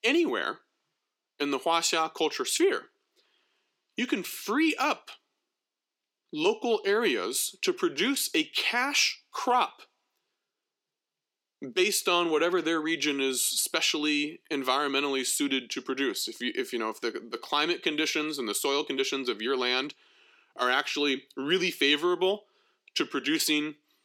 anywhere in the huaxia culture sphere you can free up local areas to produce a cash crop based on whatever their region is specially environmentally suited to produce if you, if you know if the, the climate conditions and the soil conditions of your land are actually really favorable to producing